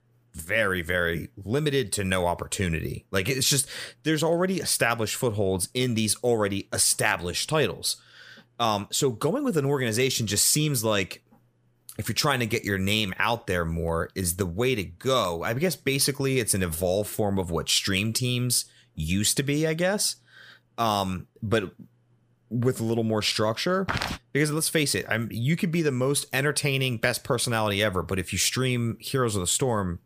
very, very limited to no opportunity. Like it's just there's already established footholds in these already established titles. Um, so going with an organization just seems like if you're trying to get your name out there more, is the way to go. I guess basically it's an evolved form of what stream teams used to be, I guess. Um, but with a little more structure. Because let's face it, I'm, you could be the most entertaining, best personality ever. But if you stream Heroes of the Storm,